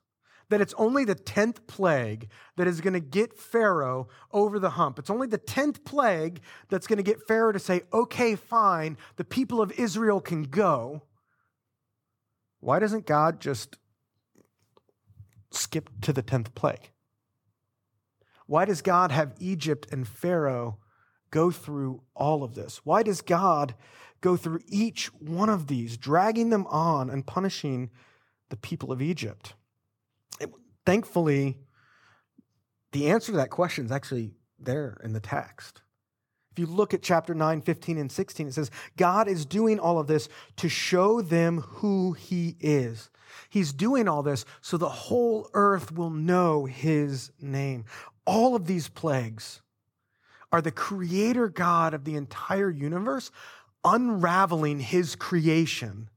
that it's only the 10th plague that is going to get Pharaoh over the hump, it's only the 10th plague that's going to get Pharaoh to say, okay, fine, the people of Israel can go, why doesn't God just skip to the 10th plague? Why does God have Egypt and Pharaoh? Go through all of this? Why does God go through each one of these, dragging them on and punishing the people of Egypt? It, thankfully, the answer to that question is actually there in the text. If you look at chapter 9, 15, and 16, it says, God is doing all of this to show them who he is. He's doing all this so the whole earth will know his name. All of these plagues. Are the creator God of the entire universe unraveling his creation